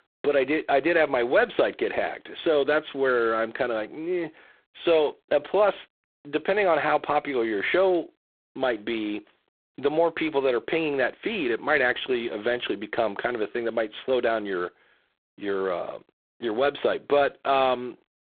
But I did, I did have my website get hacked, so that's where I'm kind of like, Neh. so. A plus, depending on how popular your show might be, the more people that are pinging that feed, it might actually eventually become kind of a thing that might slow down your, your, uh, your website. But um,